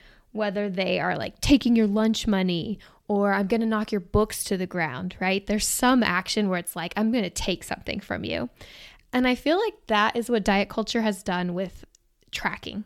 whether they are like taking your lunch money or I'm going to knock your books to the ground, right? There's some action where it's like, I'm going to take something from you. And I feel like that is what diet culture has done with tracking.